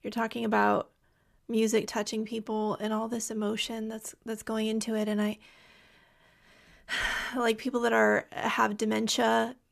you're talking about music touching people and all this emotion that's that's going into it and i like people that are have dementia